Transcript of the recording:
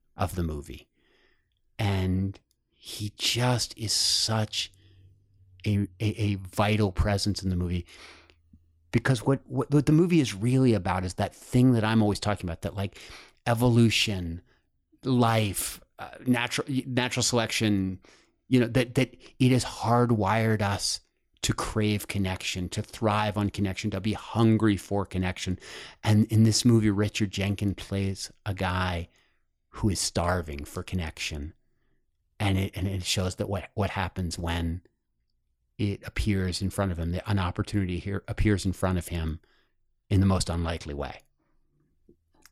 of the movie, and he just is such a a, a vital presence in the movie because what, what what the movie is really about is that thing that i'm always talking about that like evolution life uh, natural natural selection you know that that it has hardwired us to crave connection to thrive on connection to be hungry for connection and in this movie richard jenkin plays a guy who is starving for connection and it and it shows that what what happens when it appears in front of him. That an opportunity here appears in front of him in the most unlikely way.